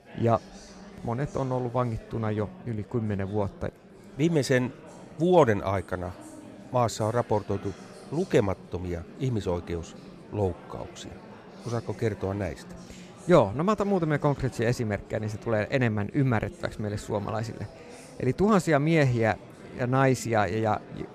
Ja monet on ollut vangittuna jo yli kymmenen vuotta. Viimeisen vuoden aikana maassa on raportoitu lukemattomia ihmisoikeusloukkauksia. Osaatko kertoa näistä? Joo, no mä otan muutamia konkreettisia esimerkkejä, niin se tulee enemmän ymmärrettäväksi meille suomalaisille. Eli tuhansia miehiä ja naisia ja,